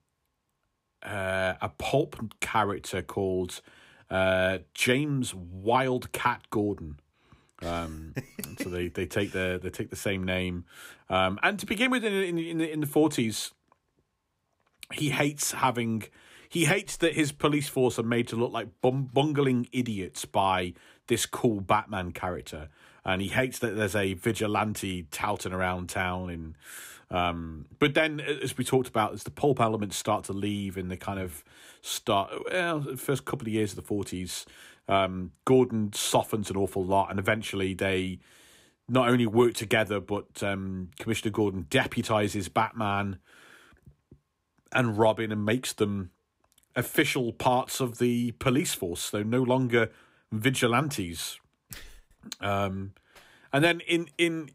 uh, a pulp character called uh james wildcat gordon um so they they take the they take the same name um and to begin with in, in, in the in the 40s he hates having he hates that his police force are made to look like bum- bungling idiots by this cool Batman character. And he hates that there's a vigilante touting around town. And, um, but then, as we talked about, as the pulp elements start to leave and the kind of start, well, the first couple of years of the 40s, um, Gordon softens an awful lot. And eventually they not only work together, but um, Commissioner Gordon deputizes Batman and Robin and makes them. Official parts of the police force, they're no longer vigilantes. Um, and then in in